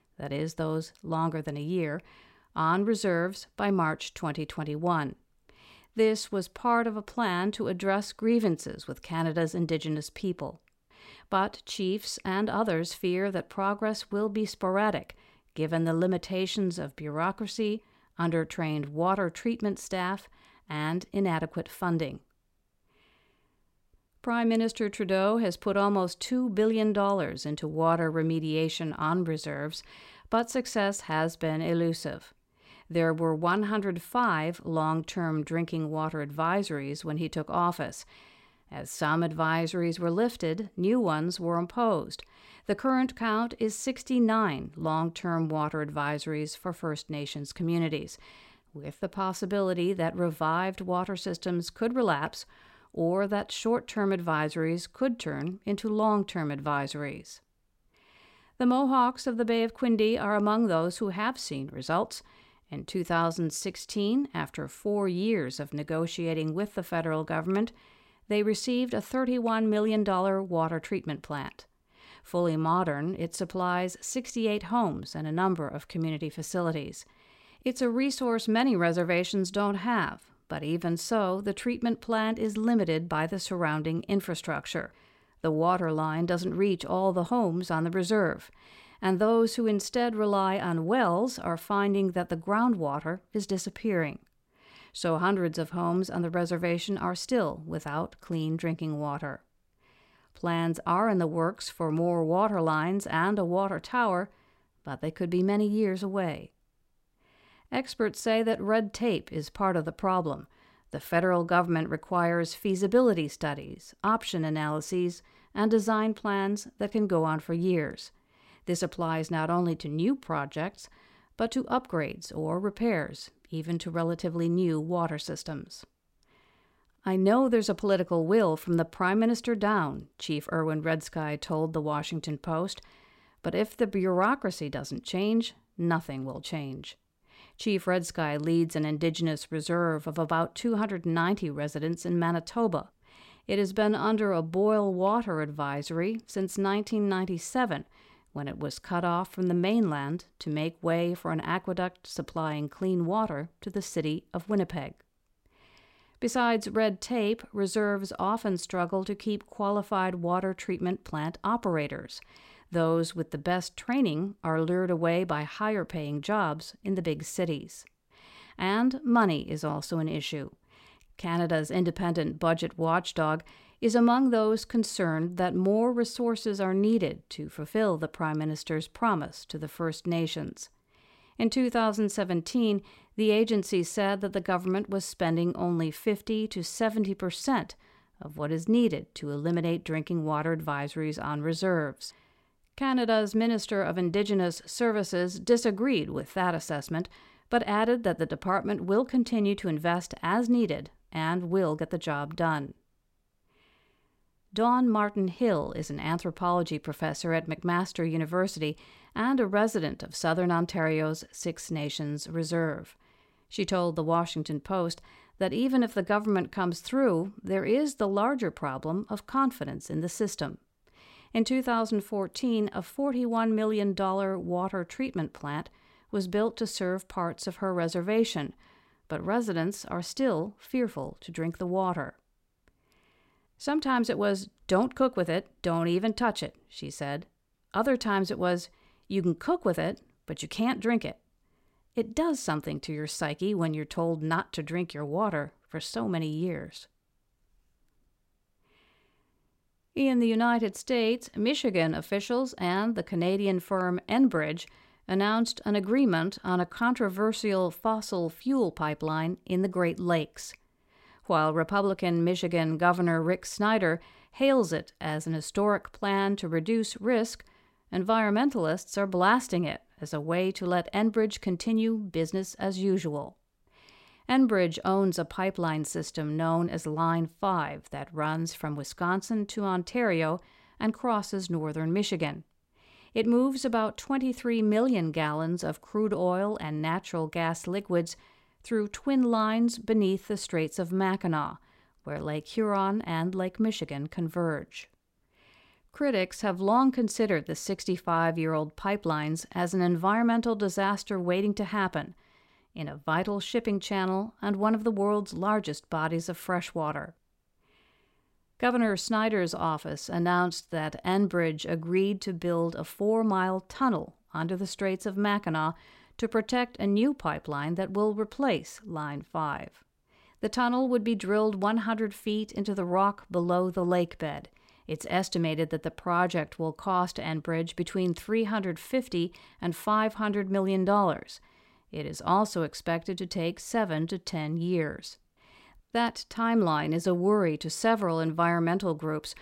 that is, those longer than a year. On reserves by March 2021. This was part of a plan to address grievances with Canada's Indigenous people. But chiefs and others fear that progress will be sporadic given the limitations of bureaucracy, under trained water treatment staff, and inadequate funding. Prime Minister Trudeau has put almost $2 billion into water remediation on reserves, but success has been elusive. There were 105 long term drinking water advisories when he took office. As some advisories were lifted, new ones were imposed. The current count is 69 long term water advisories for First Nations communities, with the possibility that revived water systems could relapse or that short term advisories could turn into long term advisories. The Mohawks of the Bay of Quindy are among those who have seen results. In 2016, after four years of negotiating with the federal government, they received a $31 million water treatment plant. Fully modern, it supplies 68 homes and a number of community facilities. It's a resource many reservations don't have, but even so, the treatment plant is limited by the surrounding infrastructure. The water line doesn't reach all the homes on the reserve. And those who instead rely on wells are finding that the groundwater is disappearing. So, hundreds of homes on the reservation are still without clean drinking water. Plans are in the works for more water lines and a water tower, but they could be many years away. Experts say that red tape is part of the problem. The federal government requires feasibility studies, option analyses, and design plans that can go on for years this applies not only to new projects but to upgrades or repairs even to relatively new water systems i know there's a political will from the prime minister down chief erwin redsky told the washington post but if the bureaucracy doesn't change nothing will change. chief redsky leads an indigenous reserve of about two hundred and ninety residents in manitoba it has been under a boil water advisory since nineteen ninety seven. When it was cut off from the mainland to make way for an aqueduct supplying clean water to the city of Winnipeg. Besides red tape, reserves often struggle to keep qualified water treatment plant operators. Those with the best training are lured away by higher paying jobs in the big cities. And money is also an issue. Canada's independent budget watchdog is among those concerned that more resources are needed to fulfill the Prime Minister's promise to the First Nations. In 2017, the agency said that the government was spending only 50 to 70 percent of what is needed to eliminate drinking water advisories on reserves. Canada's Minister of Indigenous Services disagreed with that assessment, but added that the department will continue to invest as needed and will get the job done. Dawn Martin Hill is an anthropology professor at McMaster University and a resident of Southern Ontario's Six Nations Reserve. She told the Washington Post that even if the government comes through, there is the larger problem of confidence in the system. In 2014, a 41 million dollar water treatment plant was built to serve parts of her reservation. But residents are still fearful to drink the water. Sometimes it was, don't cook with it, don't even touch it, she said. Other times it was, you can cook with it, but you can't drink it. It does something to your psyche when you're told not to drink your water for so many years. In the United States, Michigan officials and the Canadian firm Enbridge. Announced an agreement on a controversial fossil fuel pipeline in the Great Lakes. While Republican Michigan Governor Rick Snyder hails it as an historic plan to reduce risk, environmentalists are blasting it as a way to let Enbridge continue business as usual. Enbridge owns a pipeline system known as Line 5 that runs from Wisconsin to Ontario and crosses northern Michigan. It moves about 23 million gallons of crude oil and natural gas liquids through twin lines beneath the Straits of Mackinac, where Lake Huron and Lake Michigan converge. Critics have long considered the 65 year old pipelines as an environmental disaster waiting to happen in a vital shipping channel and one of the world's largest bodies of freshwater. Governor Snyder's office announced that Enbridge agreed to build a 4-mile tunnel under the Straits of Mackinac to protect a new pipeline that will replace Line 5. The tunnel would be drilled 100 feet into the rock below the lakebed. It's estimated that the project will cost Enbridge between $350 and $500 million. It is also expected to take 7 to 10 years. That timeline is a worry to several environmental groups